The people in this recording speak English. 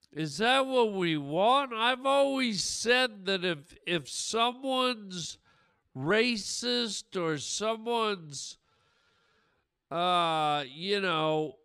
Is that what we want? I've always said that if if someone's racist or someone's uh, you know,